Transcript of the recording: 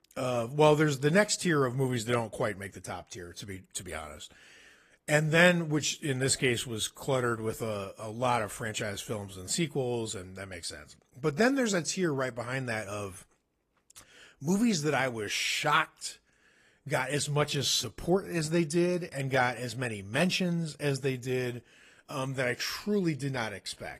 of well, there's the next tier of movies that don't quite make the top tier to be to be honest. and then which in this case was cluttered with a a lot of franchise films and sequels, and that makes sense. But then there's a tier right behind that of movies that I was shocked got as much as support as they did and got as many mentions as they did um, that I truly did not